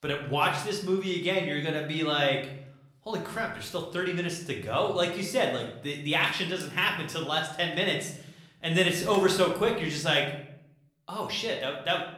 watch this movie again you're gonna be like holy crap there's still 30 minutes to go like you said like the, the action doesn't happen to the last 10 minutes and then it's over so quick you're just like oh shit that, that,